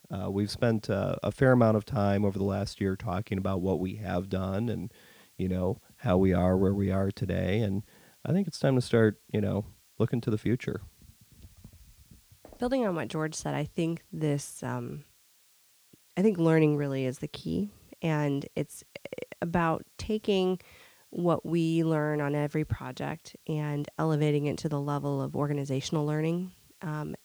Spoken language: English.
Uh, we've spent uh, a fair amount of time over the last year talking about what we have done, and you know how we are, where we are today. And I think it's time to start, you know, looking to the future. Building on what George said, I think this, um, I think learning really is the key, and it's about taking what we learn on every project and elevating it to the level of organizational learning. Um,